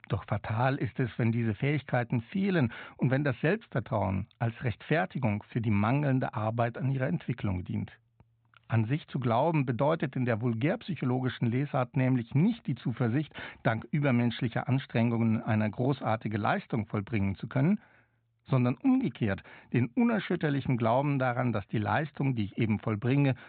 Doch fatal ist es, wenn diese Fähigkeiten fehlen und wenn das Selbstvertrauen als Rechtfertigung für die mangelnde Arbeit an ihrer Entwicklung dient. An sich zu glauben bedeutet in der vulgärpsychologischen Lesart nämlich nicht die Zuversicht, dank übermenschlicher Anstrengungen eine großartige Leistung vollbringen zu können, sondern umgekehrt den unerschütterlichen Glauben daran, dass die Leistung, die ich eben vollbringe,